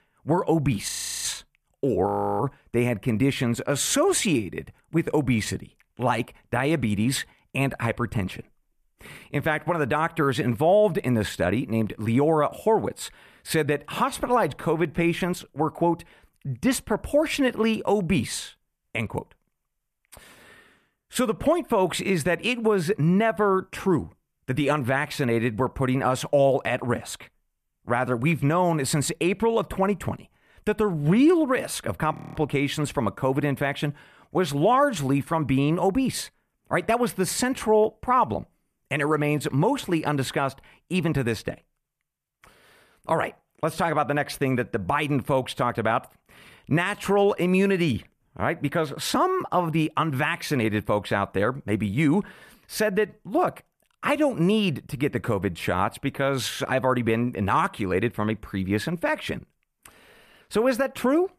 were obese, or they had conditions associated with obesity, like diabetes. And hypertension. In fact, one of the doctors involved in this study, named Leora Horwitz, said that hospitalized COVID patients were, quote, disproportionately obese, end quote. So the point, folks, is that it was never true that the unvaccinated were putting us all at risk. Rather, we've known since April of 2020 that the real risk of complications from a COVID infection was largely from being obese. All right, that was the central problem and it remains mostly undiscussed even to this day. All right, let's talk about the next thing that the Biden folks talked about, natural immunity, All right? Because some of the unvaccinated folks out there, maybe you, said that, look, I don't need to get the COVID shots because I've already been inoculated from a previous infection. So is that true?